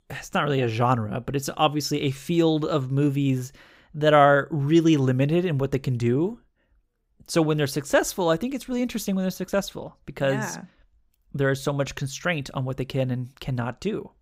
it's not really a genre, but it's obviously a field of movies that are really limited in what they can do. So when they're successful, I think it's really interesting when they're successful because yeah. there is so much constraint on what they can and cannot do.